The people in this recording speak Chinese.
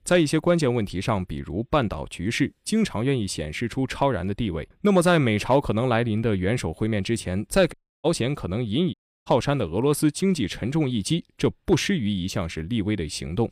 在一些关键问题上，比如半岛局势，经常愿意显示出超然的地位。那么，在美朝可能来临的元首会面之前，再给朝鲜可能引以靠山的俄罗斯经济沉重一击，这不失于一项是立威的行动